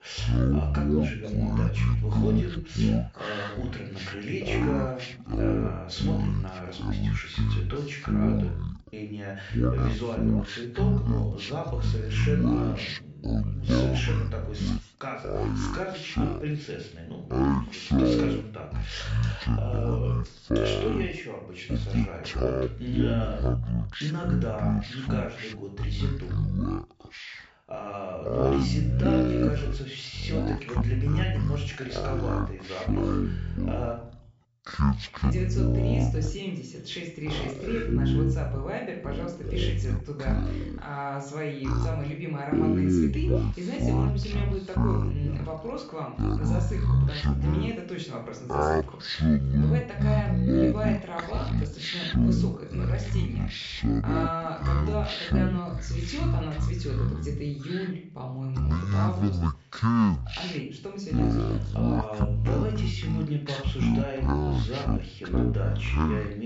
No more grading those worksheets. IXL grades everything for you. One in four students in the US are learning with IXL. IXL is used in 95 of the top 100 school districts in the US. I love recommending IXL learning. Kids can learn. At home or on the go. And all my friends and family that are using it absolutely love it because it's so easy to set up and so easy to use. And even the kids that I've recommended it to their parents have told me, hey,